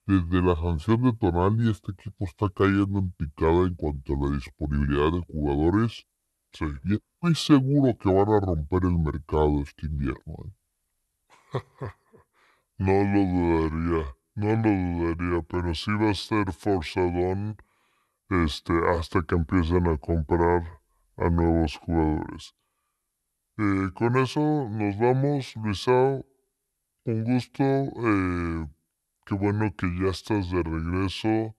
desde la sanción de Tonal y este equipo está cayendo en picada en cuanto a la disponibilidad de jugadores. Sí. Y estoy seguro que van a romper el mercado este invierno. ¿eh? no lo dudaría, no lo dudaría, pero sí va a ser forzadón este, hasta que empiecen a comprar a nuevos jugadores. Eh, con eso nos vamos, Luisao. Un gusto. Eh, qué bueno que ya estás de regreso.